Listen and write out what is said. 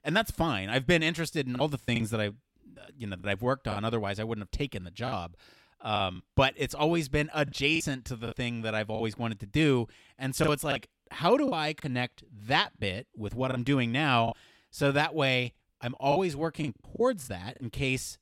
And that's fine. I've been interested in all the things that I, you know, that I've worked on. Otherwise, I wouldn't have taken the job. Um, but it's always been adjacent to the thing that I've always wanted to do. And so it's like, how do I connect that bit with what I'm doing now, so that way? I'm always working towards that in case